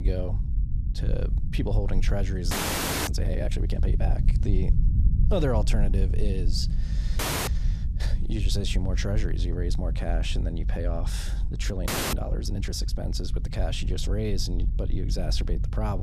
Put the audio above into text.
to go to people holding treasuries and say, hey, actually, we can't pay you back. The other alternative is. You just issue more treasuries, you raise more cash, and then you pay off the trillion dollars in interest expenses with the cash you just raised, and you, but you exacerbate the